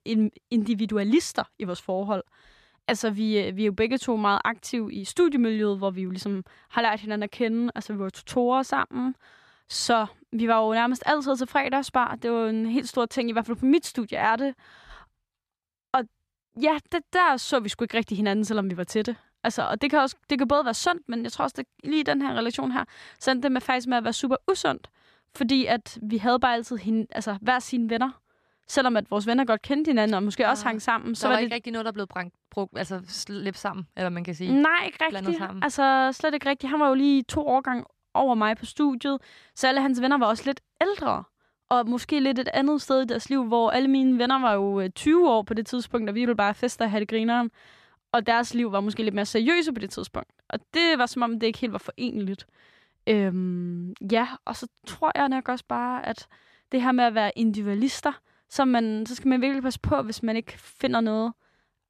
individualister i vores forhold. Altså, vi, vi er jo begge to meget aktive i studiemiljøet, hvor vi jo ligesom har lært hinanden at kende. Altså, vi var tutorer sammen. Så vi var jo nærmest altid til fredagsbar. Det var jo en helt stor ting, i hvert fald på mit studie er det. Og ja, det der så vi sgu ikke rigtig hinanden, selvom vi var til det. Altså, og det kan, også, det kan både være sundt, men jeg tror også, at lige den her relation her, så det med faktisk med at være super usundt. Fordi at vi havde bare altid hende, altså, hver sine venner. Selvom at vores venner godt kendte hinanden, og måske ja, også hang sammen. Så der var, var ikke det ikke rigtig noget, der blev brugt, altså, slip sammen, eller man kan sige. Nej, ikke rigtig. Blandet sammen. Altså, slet ikke rigtigt. Han var jo lige to årgange over mig på studiet. Så alle hans venner var også lidt ældre. Og måske lidt et andet sted i deres liv, hvor alle mine venner var jo 20 år på det tidspunkt, og vi ville bare feste og have det grinere. Og deres liv var måske lidt mere seriøse på det tidspunkt. Og det var som om, det ikke helt var forenligt. Øhm, ja, og så tror jeg nok også bare, at det her med at være individualister, så, man, så skal man virkelig passe på, hvis man ikke finder noget